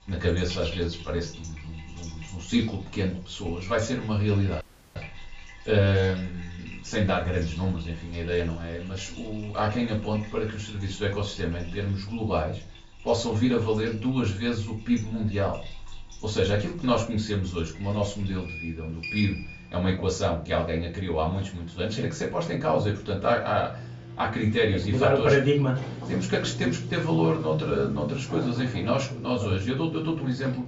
na cabeça, às vezes, parece de um, de um, de um, de um círculo pequeno de pessoas, vai ser uma realidade. Um, sem dar grandes números, enfim, a ideia não é, mas o, há quem aponte para que os serviços do ecossistema, em termos globais, possam vir a valer duas vezes o PIB mundial. Ou seja, aquilo que nós conhecemos hoje como o nosso modelo de vida, onde o PIB é uma equação que alguém a criou há muitos, muitos anos, Sim. tem que ser posto em causa, e portanto há. há Há critérios é que e fatores Mudar o paradigma. Temos que, temos que ter valor noutra, noutras coisas. Enfim, nós, nós hoje, eu dou-te um exemplo